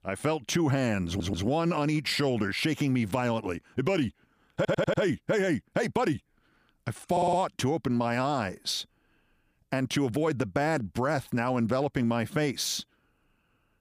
I felt two hands, one on each shoulder, shaking me violently. Hey, buddy! Hey, hey, hey, hey, buddy! I fought to open my eyes and to avoid the bad breath now enveloping my face.